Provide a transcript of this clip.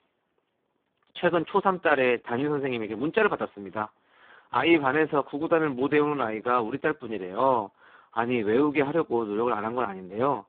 최근 초3 달에 담임 선생님에게 문자를 받았습니다. 아이 반에서 구구단을 못 외우는 아이가 우리 딸뿐이래요. 아니 외우게 하려고 노력을 안한건 아닌데요.